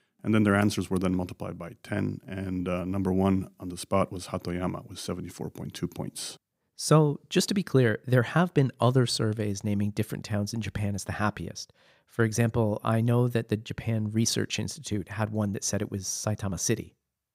and then their answers were then multiplied by 10 and uh, number 1 on the spot was hatoyama with 74.2 points so just to be clear there have been other surveys naming different towns in japan as the happiest for example i know that the japan research institute had one that said it was saitama city